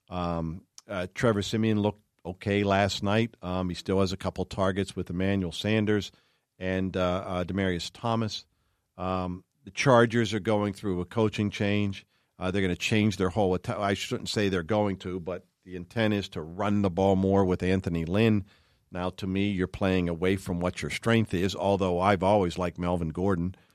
uh, Trevor Simeon looked okay last night. Um, he still has a couple targets with Emmanuel Sanders and uh, uh, Demarius Thomas. Um, the Chargers are going through a coaching change. Uh, they're going to change their whole. Att- I shouldn't say they're going to, but the intent is to run the ball more with Anthony Lynn. Now, to me, you're playing away from what your strength is, although I've always liked Melvin Gordon.